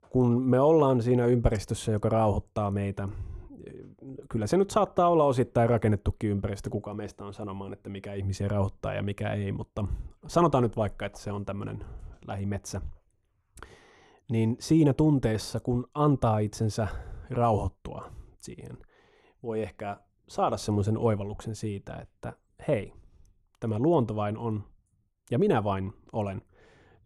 Kun me ollaan siinä ympäristössä, joka rauhoittaa meitä, kyllä se nyt saattaa olla osittain rakennettukin ympäristö, kuka meistä on sanomaan, että mikä ihmisiä rauhoittaa ja mikä ei, mutta sanotaan nyt vaikka, että se on tämmöinen lähimetsä, niin siinä tunteessa, kun antaa itsensä rauhoittua siihen, voi ehkä saada semmoisen oivalluksen siitä, että hei tämä luonto vain on, ja minä vain olen.